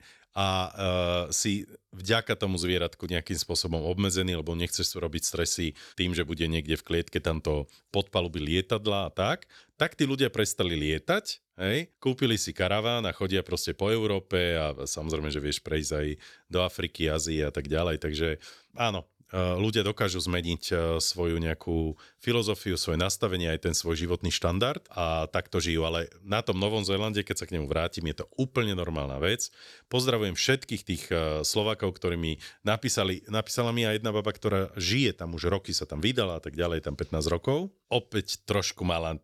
A uh, si vďaka tomu zvieratku nejakým spôsobom obmedzený, lebo nechceš si robiť stresy tým, že bude niekde v klietke tamto podpaluby lietadla a tak. Tak tí ľudia prestali lietať, hej? kúpili si karaván a chodia proste po Európe a, a samozrejme, že vieš prejsť aj do Afriky, Ázie a tak ďalej. Takže áno ľudia dokážu zmeniť svoju nejakú filozofiu, svoje nastavenie, aj ten svoj životný štandard a takto žijú. Ale na tom Novom Zélande, keď sa k nemu vrátim, je to úplne normálna vec. Pozdravujem všetkých tých Slovákov, ktorí napísali, napísala mi aj jedna baba, ktorá žije tam už roky, sa tam vydala a tak ďalej, tam 15 rokov opäť trošku mala,